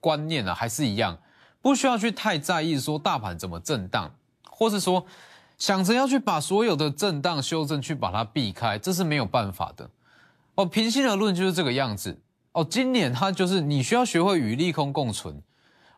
观念呢、啊，还是一样，不需要去太在意说大盘怎么震荡，或是说想着要去把所有的震荡修正去把它避开，这是没有办法的。哦，平心而论就是这个样子。哦，今年它就是你需要学会与利空共存